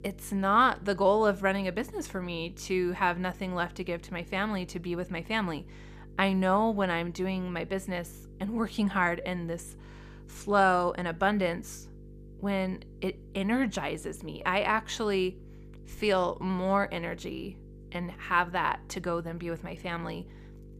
it's not the goal of running a business for me to have nothing left to give to my family to be with my family. I know when I'm doing my business and working hard in this flow and abundance when it energizes me i actually feel more energy and have that to go then be with my family